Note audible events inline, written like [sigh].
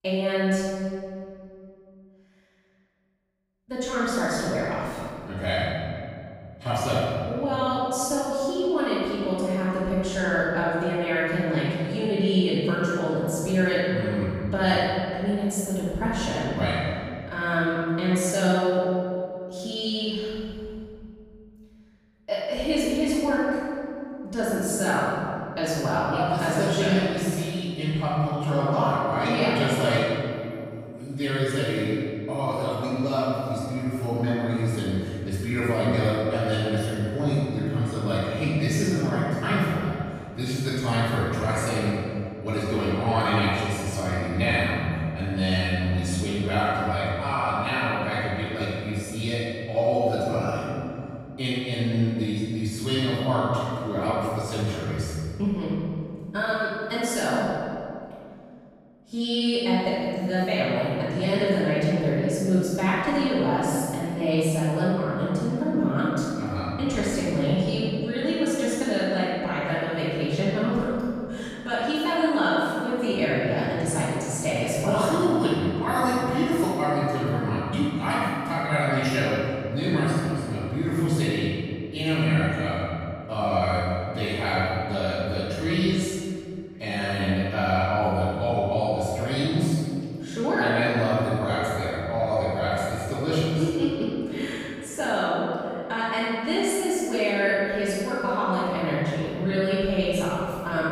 and the charm starts to wear off, okay. How so? Well, so he wanted people to have the picture of the American like unity and virtual and spirit, mm. but I mean, it's the depression, right? Um, and so he his his work doesn't sell as well. Well, this as is a thing that we see in pop culture a lot, right? Yeah, of just like there is a oh we love these beautiful memories and this beautiful idyllic and then at a certain point there comes a like hey this isn't the right time for that this is the time for addressing what is going on in actual society now and then we swing back to like ah now we're back to be like you see it all the time in in the the swing of art throughout the centuries mm-hmm um and so he at the the family at the end of the 1930s moves back to the U.S. and they settle in Arlington, Vermont. Uh huh. Interestingly, he really was just gonna like buy them a vacation home, [laughs] but he fell in love with the area and decided to stay as well. well who wouldn't? Arlington, beautiful Arlington, Vermont. You, I've talked about it on this show numerous times. It's the most beautiful city in America. Uh, they have the the trees. And uh, all the all oh, all the streams. Sure. And I love the grass there. All the grass, it's delicious. [laughs] so, uh, and this is where his workaholic energy really pays off. Uh,